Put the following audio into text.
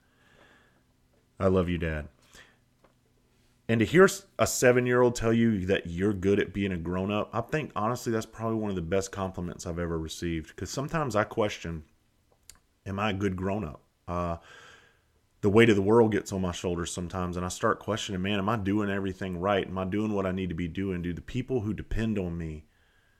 I love you, Dad. And to hear a seven-year-old tell you that you're good at being a grown-up, I think honestly that's probably one of the best compliments I've ever received because sometimes I question, am I a good grown-up?" Uh, the weight of the world gets on my shoulders sometimes, and I start questioning, man, am I doing everything right? Am I doing what I need to be doing? Do the people who depend on me?